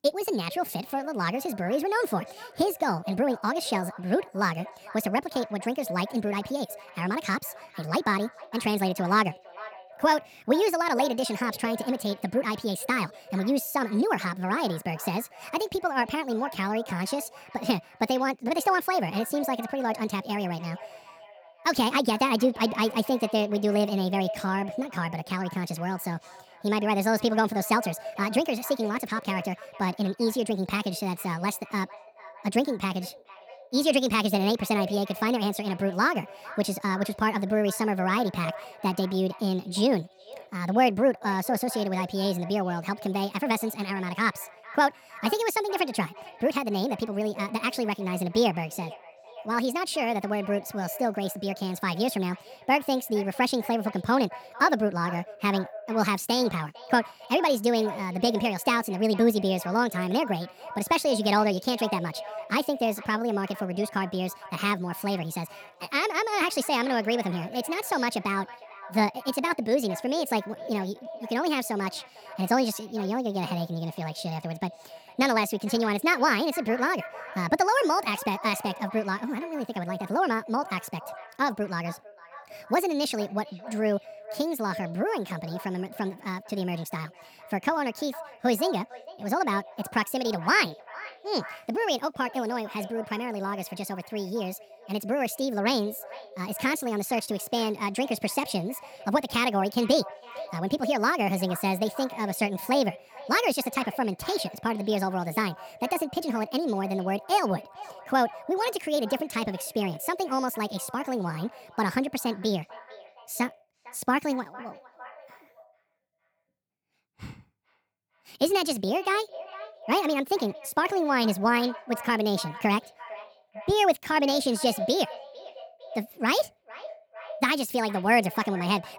it was a natural fit for the lagers his breweries were known for his goal in brewing august schell's brut lager was to replicate what drinkers liked in brut ipas aromatic hops a light body and translate it to a lager quote we use a lot of late edition hops trying to imitate the brute ipa style and we use some newer hop varieties berg says i think people are apparently more calorie conscious but but they want but they still want flavor and it seems like it's a pretty large untapped area right now okay i get that i do i i, I think that there, we do live in a very carb not carb but a calorie conscious world so he might be right, there's all those people going for those selters uh drinkers are seeking lots of hop character, but in an easier drinking package that's uh, less than, uh, a drinking package easier drinking package than an eight percent i p a could find their answer in a brute lager, which is uh, which was part of the brewery summer variety pack that debuted in June uh, the word brute uh, so associated with iPAs in the beer world helped convey effervescence and aromatic hops quote. I think it was something different to try. Brute had the name that people really, uh, that actually recognized in a beer, Berg says, While he's not sure that the word Brutes will still grace the beer cans five years from now, Berg thinks the refreshing, flavorful component of a Brute lager having, uh, will have staying power. Quote, Everybody's doing uh, the big Imperial Stouts and the really boozy beers for a long time, and they're great, but especially as you get older, you can't drink that much. I think there's probably a market for reduced carb beers that have more flavor, he says. I'm, I'm going to actually say I'm going to agree with him here. It's not so much about the it's about the booziness. For me, it's like you know, you, you can only have so much, and it's only just you know you're only going to get a headache and you're going to feel like shit afterwards. But nonetheless, we continue on. It's not wine, it's a brute lager. Uh, but the lower malt aspect of brute lager oh, I don't really think I would like that. the lower malt aspect. Of brute lagers wasn't initially what drew Lager Brewing Company from, from, uh, to the emerging style. For co owner Keith Huizinga, it was all about its proximity to wine. Mm. The brewery in Oak Park, Illinois, has brewed primarily lagers for just over three years, and its brewer, Steve Lorraine, uh, is constantly on the search to expand uh, drinkers' perceptions of what the category can be. Uh, when people hear lager, Hazinga says, they think of a certain flavor. Lager is just a type of fermentation as part of the beer's overall design that doesn't pigeonhole it any more than the word ale would. Quote, we wanted to create a different type of experience, something almost like a sparkling wine, but 100% beer. So- sparkling wine? Wa- Isn't that just beer, guy? Right, I mean, I'm thinking sparkling wine is wine with carbonation, correct? Beer with carbonation is just beer. The right. I just feel like the words are fucking with my head.